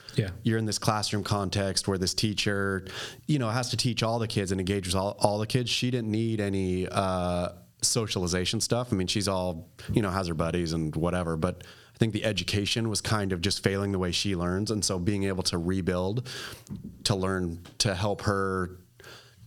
yeah you're in this classroom context where this teacher you know has to teach all the kids and engage with all, all the kids she didn't need any uh, socialization stuff i mean she's all you know has her buddies and whatever but i think the education was kind of just failing the way she learns and so being able to rebuild to learn to help her